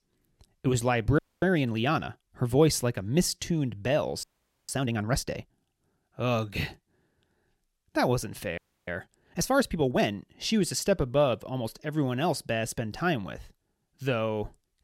It was librarian Liana her Voice like a mistuned bell sounding on rest day. Ugh. That wasn't fair. As far as people went, she was a step above almost everyone else Baz spent time with. Though,